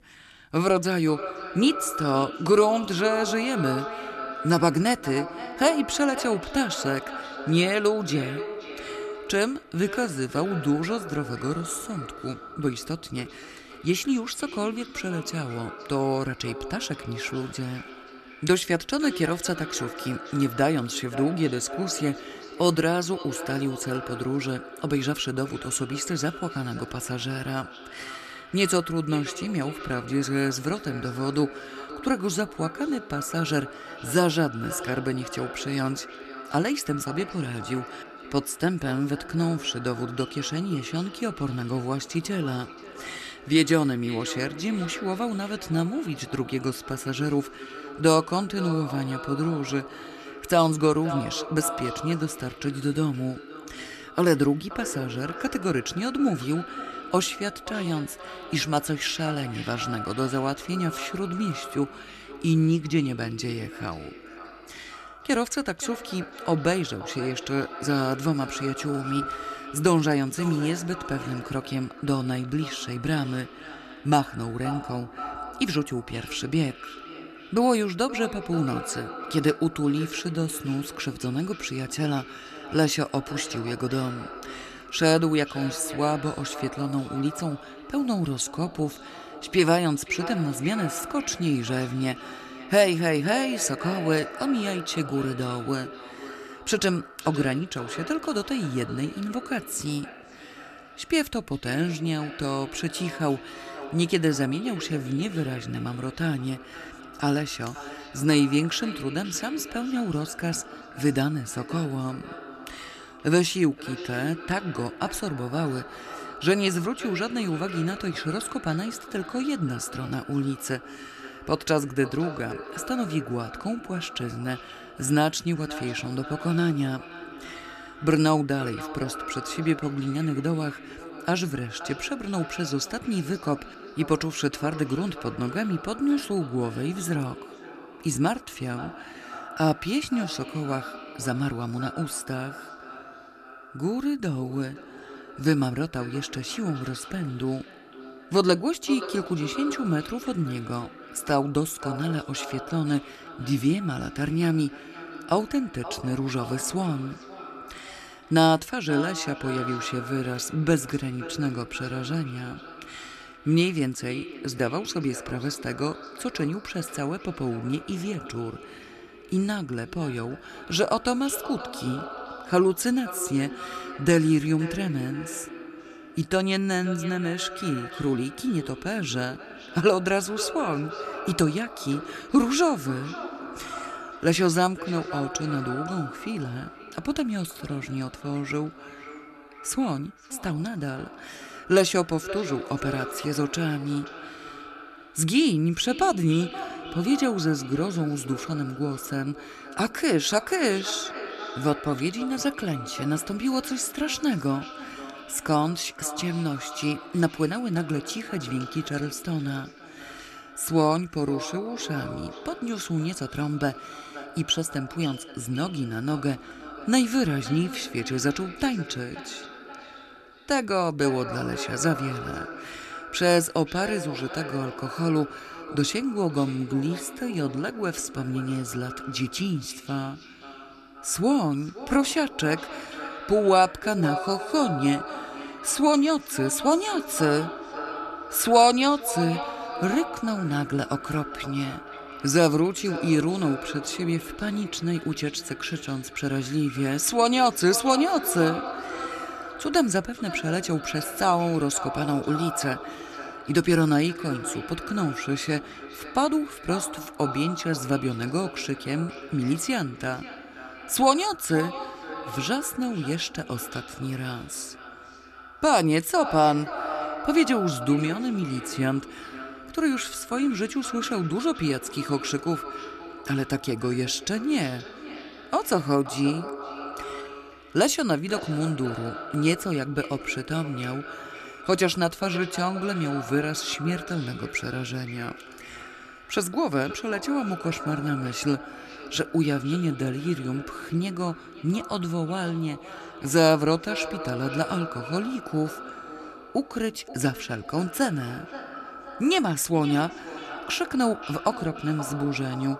W rodzaju nic to, grunt, że żyjemy, na bagnety hej, przeleciał ptaszek, nie ludzie. Czym wykazywał dużo zdrowego rozsądku, bo istotnie, jeśli już cokolwiek przeleciało, to raczej ptaszek niż ludzie. Doświadczony kierowca taksówki, nie wdając się w długie dyskusje, od razu ustalił cel podróży, obejrzawszy dowód osobisty zapłakanego pasażera. Nieco trudności miał wprawdzie z zwrotem dowodu, którego zapłakany pasażer za żadne skarby nie chciał przyjąć, ale istem sobie poradził, podstępem wetknąwszy dowód do kieszeni jesionki opornego właściciela. Wiedziony miłosierdzie, musiłował nawet namówić drugiego z pasażerów do kontynuowania podróży, chcąc go również bezpiecznie dostarczyć do domu. Ale drugi pasażer kategorycznie odmówił, oświadczając, iż ma coś szalenie ważnego do załatwienia w śródmieściu i nigdzie nie będzie jechał. Kierowca taksówki obejrzał się jeszcze za dwoma przyjaciółmi zdążającymi niezbyt pewnym krokiem do najbliższej bramy, machnął ręką i wrzucił pierwszy bieg. Było już dobrze po północy, kiedy utuliwszy do snu skrzywdzonego przyjaciela, Lesio opuścił jego dom. Szedł jakąś słabo oświetloną ulicą pełną rozkopów, śpiewając przy tym na zmianę skocznie i żewnie. Hej, hej, hej, sokoły, omijajcie góry doły. Przy czym ograniczał się tylko do tej jednej inwokacji. Śpiew to potężniał to przecichał, Niekiedy zamieniał się w niewyraźne mamrotanie. Ale sio, z największym trudem, sam spełniał rozkaz wydany sokołom. Wysiłki te tak go absorbowały, że nie zwrócił żadnej uwagi na to, iż rozkopana jest tylko jedna strona ulicy. Podczas gdy druga stanowi gładką płaszczyznę, znacznie łatwiejszą do pokonania. Brnął dalej wprost przed siebie po glinianych dołach, aż wreszcie przebrnął przez ostatni wykop i poczuwszy twardy grunt pod nogami, podniósł głowę i wzrok. I zmartwiał, a pieśń o sokołach zamarła mu na ustach. Góry doły wymamrotał jeszcze siłą rozpędu, w odległości kilkudziesięciu metrów od niego. Stał doskonale oświetlony dwiema latarniami autentyczny różowy słoń. Na twarzy Lesia pojawił się wyraz bezgranicznego przerażenia. Mniej więcej zdawał sobie sprawę z tego, co czynił przez całe popołudnie i wieczór. I nagle pojął, że oto ma skutki, halucynacje, delirium tremens. I to nie nędzne myszki, króliki, nietoperze. Ale od razu słoń i to jaki różowy? Lesio zamknął oczy na długą chwilę, a potem je ostrożnie otworzył. Słoń stał nadal. Lesio powtórzył operację z oczami. Zgiń, przepadnij, powiedział ze zgrozą, zduszonym głosem, a kysz, a kysz! W odpowiedzi na zaklęcie nastąpiło coś strasznego. Skądś z ciemności napłynęły nagle ciche dźwięki Charlestona. Słoń poruszył uszami, podniósł nieco trąbę i przestępując z nogi na nogę, najwyraźniej w świecie zaczął tańczyć. Tego było dla Lesia za wiele. Przez opary zużytego alkoholu dosięgło go mgliste i odległe wspomnienie z lat dzieciństwa. Słoń, prosiaczek! Pułapka na chochonie. Słoniocy! Słoniocy! Słoniocy! ryknął nagle okropnie. Zawrócił i runął przed siebie w panicznej ucieczce, krzycząc przeraźliwie. Słoniocy! Słoniocy! Cudem zapewne przeleciał przez całą rozkopaną ulicę, i dopiero na jej końcu, potknąwszy się, wpadł wprost w objęcia zwabionego okrzykiem milicjanta. Słoniocy! Wrzasnął jeszcze ostatni raz. Panie, co pan? Powiedział zdumiony milicjant, który już w swoim życiu słyszał dużo pijackich okrzyków, ale takiego jeszcze nie. O co chodzi? Lesio na widok munduru nieco jakby oprzytomniał, chociaż na twarzy ciągle miał wyraz śmiertelnego przerażenia. Przez głowę przeleciała mu koszmarna myśl że ujawnienie delirium pchnie go nieodwołalnie za wrota szpitala dla alkoholików, ukryć za wszelką cenę. – Nie ma słonia! – krzyknął w okropnym wzburzeniu.